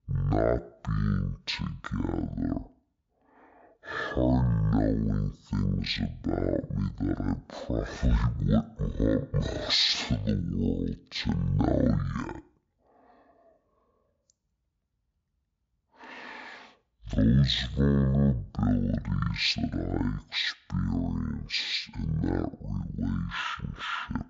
not being together, her knowing things about me that I probably wouldn't want most of the world to know yet. Those vulnerabilities that I experienced in that relationship,